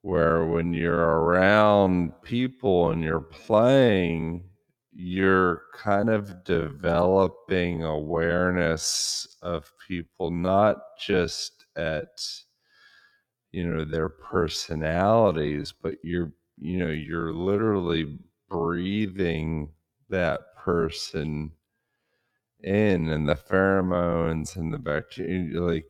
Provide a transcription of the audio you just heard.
where when you're around people and you're playing, you're kind of developing awareness of people, not just at you know their personalities, but you're you know you're literally breathing that person in and the pheromones and the bacteria